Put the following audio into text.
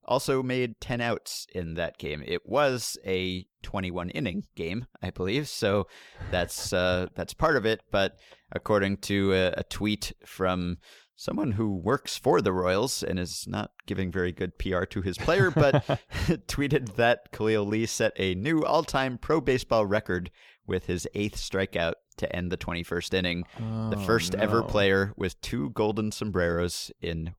also made 10 outs in that game it was a Twenty-one inning game, I believe. So, that's uh, that's part of it. But according to a tweet from someone who works for the Royals and is not giving very good PR to his player, but tweeted that Khalil Lee set a new all-time pro baseball record with his eighth strikeout to end the 21st inning oh, the first no. ever player with two golden sombreros in